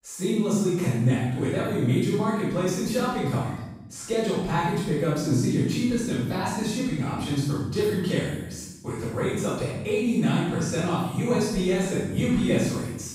Seamlessly connect with every major marketplace and shopping cart. Schedule package pickups and see your cheapest and fastest shipping options from different carriers, with rates up to 89% off USPS and UPS rates.